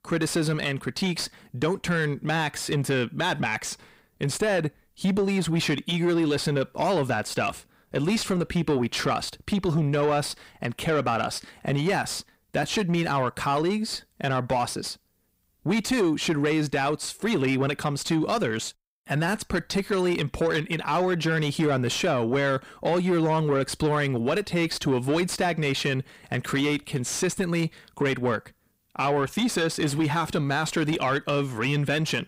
criticism and critiques don't turn max into mad max instead he believes we should eagerly listen to all of that stuff, at least from the people we trust, people who know us and care about us. And yes, that should mean our colleagues and our bosses. We too should raise doubts freely when it comes to others. And that's particularly important in our journey here on the show, where all year long we're exploring what it takes to avoid stagnation and create consistently great work. Our thesis is we have to master the art of reinvention.